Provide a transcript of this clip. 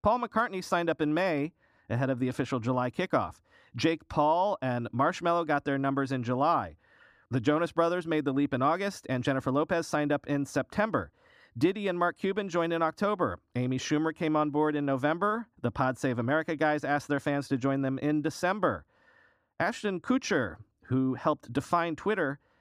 Paul McCartney signed up in May ahead of the official July kickoff. Jake Paul and Marshmallow got their numbers in July. The Jonas Brothers made the leap in August, and Jennifer Lopez signed up in September. Diddy and Mark Cuban joined in October. Amy Schumer came on board in November. The Pod Save America guys asked their fans to join them in December. Ashton Kutcher, who helped define Twitter